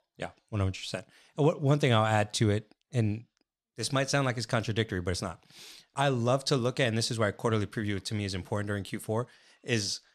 Yeah. What one thing I'll add to it and this might sound like it's contradictory, but it's not. I love to look at, and this is why quarterly preview to me is important during Q4, is